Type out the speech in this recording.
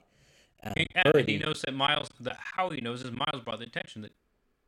Um, he, yeah, Birdie, and he knows that Miles that how he knows is Miles brought the attention that